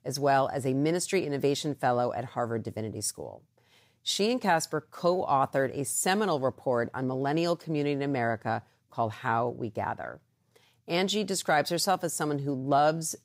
as well as a Ministry Innovation Fellow at Harvard Divinity School. She and Casper co-authored a seminal report on millennial community in America called *How We Gather*. Angie describes herself as someone who loves